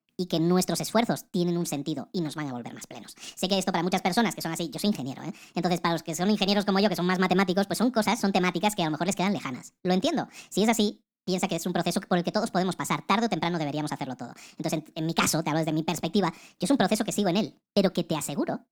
y que nuestros esfuerzos tienen un sentido y nos van a volver más plenos. Sé que esto para muchas personas que son así, yo soy ingeniero, ¿eh? entonces para los que son ingenieros como yo, que son más matemáticos, pues son cosas, son temáticas que a lo mejor les quedan lejanas. Lo entiendo. Si es así piensa que es un proceso por el que todos podemos pasar tarde o temprano deberíamos hacerlo todo entonces en, en mi caso te hablo desde mi perspectiva yo es un proceso que sigo en él pero que te aseguro